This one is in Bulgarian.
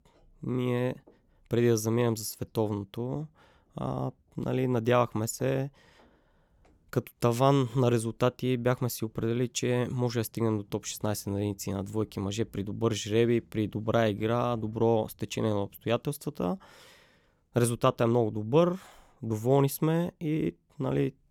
ние преди да заминем за световното а, нали, надявахме се като таван на резултати бяхме си определили, че може да стигнем до топ 16 на единици на двойки мъже при добър жреби, при добра игра, добро стечение на обстоятелствата. Резултатът е много добър, доволни сме и нали,